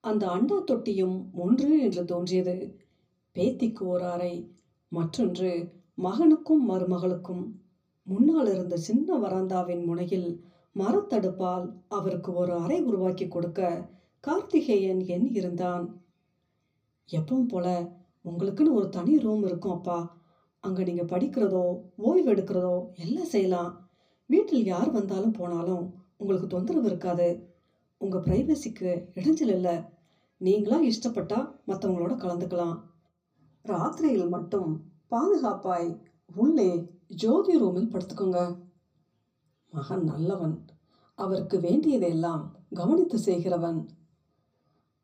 அந்த அண்டா தொட்டியும் ஒன்று என்று தோன்றியது பேத்திக்கு ஒரு அறை மற்றொன்று மகனுக்கும் மருமகளுக்கும் முன்னால் இருந்த சின்ன வராந்தாவின் முனையில் மரத்தடுப்பால் அவருக்கு ஒரு அறை உருவாக்கி கொடுக்க கார்த்திகேயன் என் இருந்தான் எப்பவும் போல உங்களுக்குன்னு ஒரு தனி ரூம் இருக்கும் அப்பா அங்கே நீங்கள் படிக்கிறதோ ஓய்வு எடுக்கிறதோ எல்லாம் செய்யலாம் வீட்டில் யார் வந்தாலும் போனாலும் உங்களுக்கு தொந்தரவு இருக்காது உங்கள் பிரைவசிக்கு இடைஞ்சல் இல்லை நீங்களாக இஷ்டப்பட்டா மற்றவங்களோட கலந்துக்கலாம் ராத்திரியில் மட்டும் பாதுகாப்பாய் உள்ளே ஜோதி ரூமில் படுத்துக்கோங்க மகன் நல்லவன் அவருக்கு வேண்டியதையெல்லாம் கவனித்து